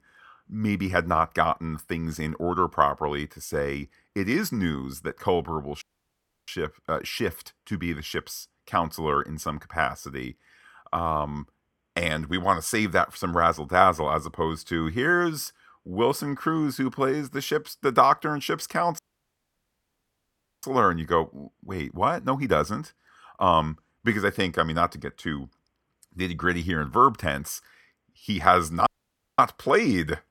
maybe had not gotten things in order properly to say it is news that Culber will shift uh, shift to be the ship's counselor in some capacity um and we want to save that for some razzle dazzle as opposed to here's wilson cruz who plays the ship's the doctor and ship's counselor and you go wait what no he doesn't um because i think i mean not to get too nitty-gritty here in verb tense he has not played